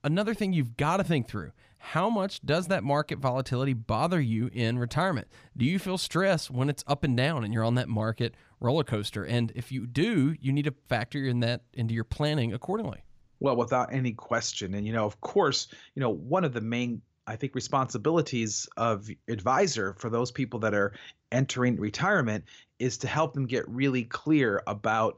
Another thing you've got to think through how much does that market volatility bother you in retirement? Do you feel stress when it's up and down and you're on that market roller coaster? And if you do, you need to factor in that into your planning accordingly. Well, without any question. And, you know, of course, you know, one of the main I think responsibilities of advisor for those people that are entering retirement is to help them get really clear about,